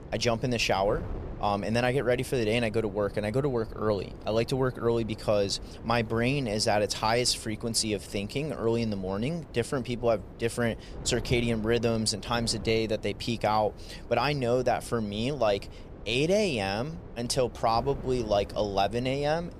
i jump in the shower um, and then I get ready for the day and I go to work and I go to work early. I like to work early because my brain is at its highest frequency of thinking early in the morning. Different people have different circadian rhythms and times of day that they peak out. But I know that for me, like 8 a.m., until probably like 11am